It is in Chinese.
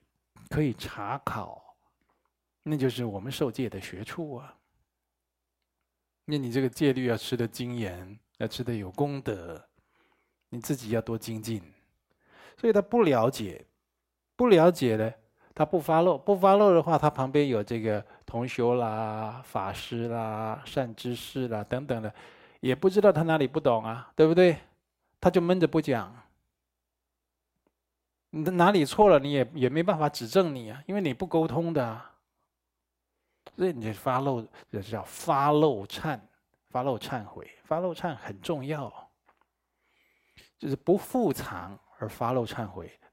，可以查考，那就是我们受戒的学处啊。那你这个戒律要吃的精严，要吃的有功德，你自己要多精进。所以他不了解，不了解的，他不发露，不发露的话，他旁边有这个同学啦、法师啦、善知识啦等等的，也不知道他哪里不懂啊，对不对？他就闷着不讲，哪里错了，你也也没办法指正你啊，因为你不沟通的、啊。所以你发露，就是叫发露忏，发露忏悔，发露忏很重要。就是不复藏而发露忏悔